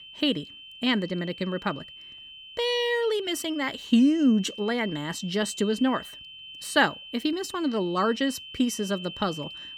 Haiti, and the Dominican Republic, barely missing that huge landmass just to his north. So, if he missed one of the largest pieces of the puzzle,